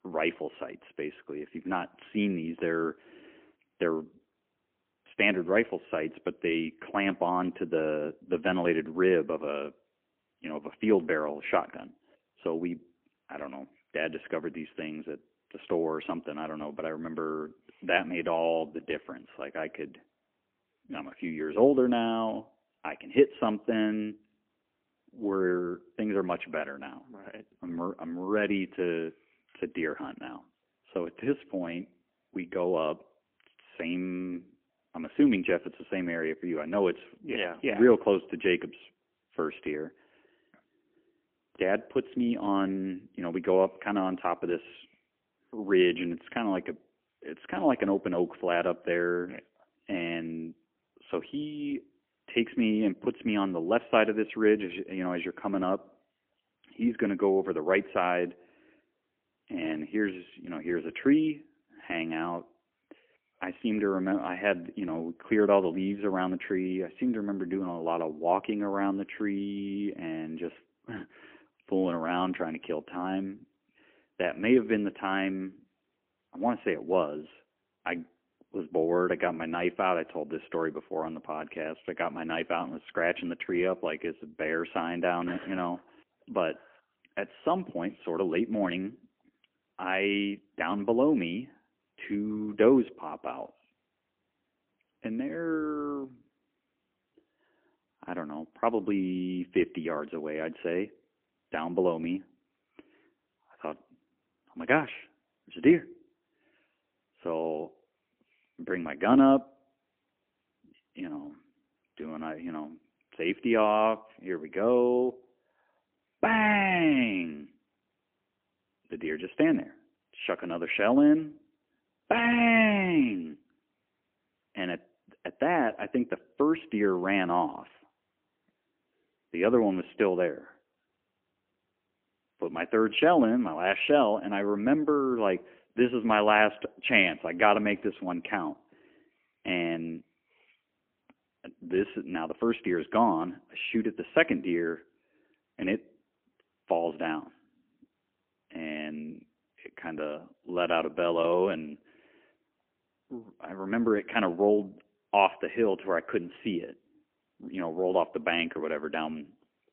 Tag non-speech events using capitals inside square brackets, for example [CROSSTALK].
rifle sights basically if you've not seen these they're they're standard rifle sights but they clamp on to the, the ventilated rib of a you know of a field barrel shotgun. So we I don't know. Dad discovered these things at the store or something. I don't know, but I remember that made all the difference. Like I could I'm a few years older now. I can hit something where things are much better now. Right. I'm am re- I'm ready to to deer hunt now. So at this point, we go up it's same I'm assuming Jeff it's the same area for you. I know it's yeah, yeah. real close to Jacob's first year dad puts me on, you know, we go up kind of on top of this ridge and it's kind of like a, it's kind of like an open oak flat up there. Right. and so he takes me and puts me on the left side of this ridge, as you, you know, as you're coming up. he's going to go over the right side. and here's, you know, here's a tree hang out. i seem to remember, i had, you know, cleared all the leaves around the tree. i seem to remember doing a lot of walking around the tree and just. [LAUGHS] Fooling around trying to kill time. That may have been the time, I want to say it was. I was bored. I got my knife out. I told this story before on the podcast. I got my knife out and was scratching the tree up like it's a bear sign down there, you know. But at some point, sort of late morning, I, down below me, two does pop out. And they're, I don't know, probably 50 yards away, I'd say down below me i thought oh my gosh there's a deer so bring my gun up you know doing a you know safety off here we go bang the deer just stand there chuck another shell in bang and at at that i think the first deer ran off the other one was still there Put my third shell in, my last shell, and I remember like, this is my last chance. I got to make this one count. And this, now the first deer is gone. I shoot at the second deer and it falls down. And it kind of let out a bellow. And I remember it kind of rolled off the hill to where I couldn't see it, you know, rolled off the bank or whatever down